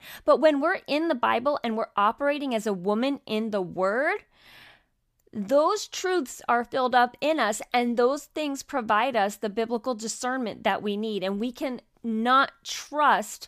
But when we're in the Bible and we're operating as a woman in the Word, those truths are filled up in us, and those things provide us the biblical discernment that we need. And we can not trust